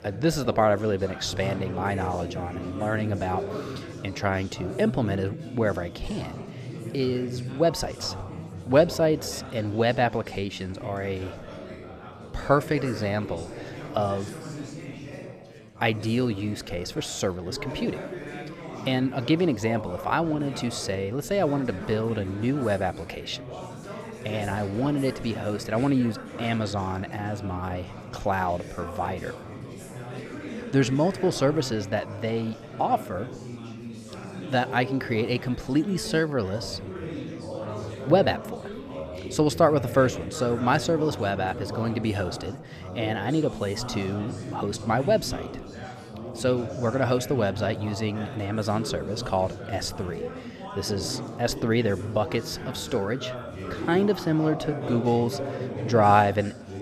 I, this is the part i've really been expanding my knowledge on and learning about and trying to implement it wherever i can is websites websites and web applications are a perfect example of ideal use case for serverless computing and i'll give you an example if i wanted to say let's say i wanted to build a new web application and i wanted it to be hosted i want to use amazon as my cloud provider there's multiple services that they offer that i can create a completely serverless Web app for. So we'll start with the first one. So my serverless web app is going to be hosted, and I need a place to host my website. So we're going to host the website using an Amazon service called S3. This is S3, they're buckets of storage, kind of similar to Google's Drive and